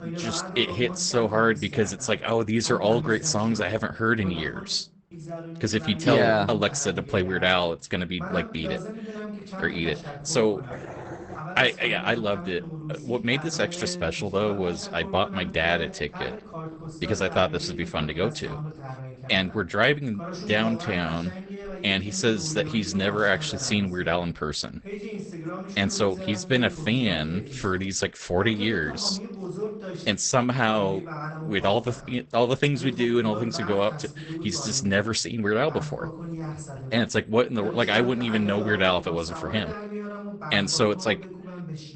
just, it hits so hard because it's like, oh, these are all great songs I haven't heard in years. Because if you tell yeah. Alexa to play Weird Al, it's gonna be, like, beat it. Or eat it. So... I yeah I loved it. What made this extra special though was I bought my dad a ticket because I thought this would be fun to go to. And we're driving downtown and he says that he's never actually seen Weird Al in person. And so he's been a fan for these like 40 years. And somehow with all the th- all the things we do and all the things we go up to, he's just never seen Weird Al before. And it's like what in the world? like I wouldn't even know Weird Al if it wasn't for him. And so it's like